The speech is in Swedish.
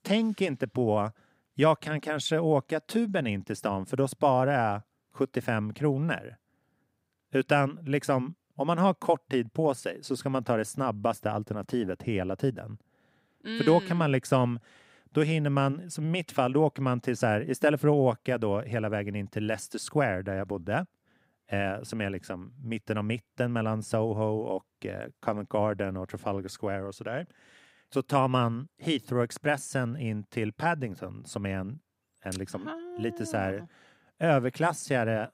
Tänk inte på jag kan kanske åka tuben in till stan för då sparar jag 75 kronor. Utan liksom. Om man har kort tid på sig så ska man ta det snabbaste alternativet hela tiden. Mm. För Då kan man liksom... Då hinner man... Så I mitt fall, då åker man till... så här. Istället för att åka då hela vägen in till Leicester Square där jag bodde eh, som är liksom mitten av mitten mellan Soho och eh, Covent Garden och Trafalgar Square och så där så tar man Heathrow Expressen in till Paddington som är en, en liksom ah. lite så här, överklassigare